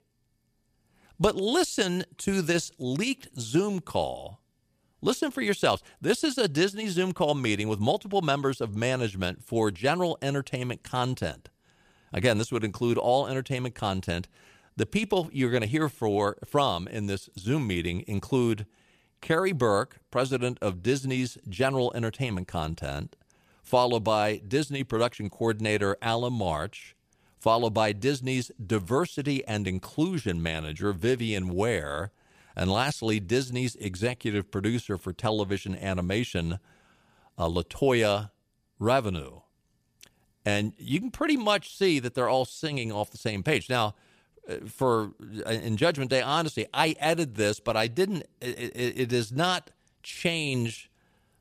But listen to this leaked Zoom call. Listen for yourselves. This is a Disney Zoom call meeting with multiple members of management for general entertainment content. Again, this would include all entertainment content. The people you're going to hear for, from in this Zoom meeting include Carrie Burke, President of Disney's General Entertainment Content, followed by Disney Production Coordinator Alan March, followed by Disney's Diversity and Inclusion Manager Vivian Ware, and lastly Disney's Executive Producer for Television Animation, uh, Latoya Revenue. And you can pretty much see that they're all singing off the same page. Now, for in Judgment Day, honestly, I added this, but I didn't. It, it does not change